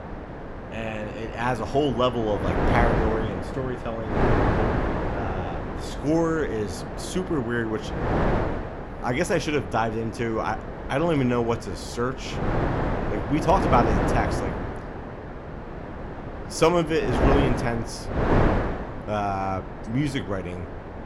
and it has a whole level of like paranoia and storytelling uh the score is super weird which i guess i should have dived into i i don't even know what to search like we talked about it in text like some of it is really intense uh music writing